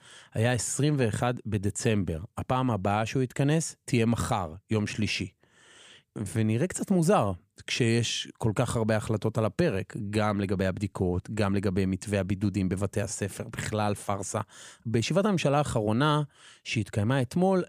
היה 21 בדצמבר, הפעם הבאה שהוא התכנס תהיה מחר, יום שלישי. ונראה קצת מוזר, כשיש כל כך הרבה החלטות על הפרק, גם לגבי הבדיקות, גם לגבי מתווה הבידודים בבתי הספר, בכלל פארסה. בישיבת הממשלה האחרונה, שהתקיימה אתמול,